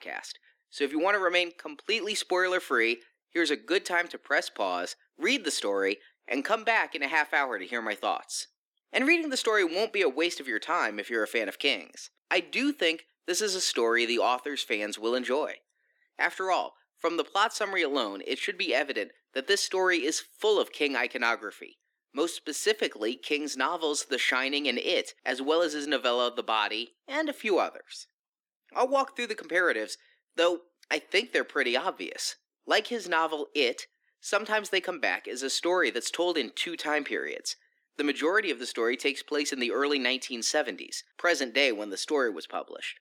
So if you want to remain completely spoiler-free, here's a good time to press pause Read the story, and come back in a half hour to hear my thoughts. And reading the story won't be a waste of your time if you're a fan of Kings. I do think this is a story the author's fans will enjoy. After all, from the plot summary alone, it should be evident that this story is full of King iconography. Most specifically, King's novels The Shining and It, as well as his novella The Body, and a few others. I'll walk through the comparatives, though I think they're pretty obvious. Like his novel It, Sometimes they come back as a story that's told in two time periods. The majority of the story takes place in the early 1970s, present day when the story was published.